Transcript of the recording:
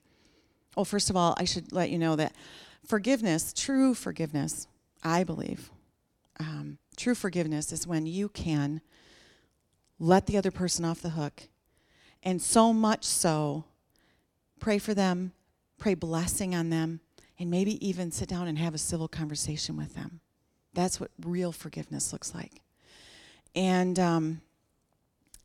Oh, well, first of all, I should let you know that forgiveness, true forgiveness, I believe, um, True forgiveness is when you can let the other person off the hook and so much so pray for them, pray blessing on them, and maybe even sit down and have a civil conversation with them. That's what real forgiveness looks like. And, um,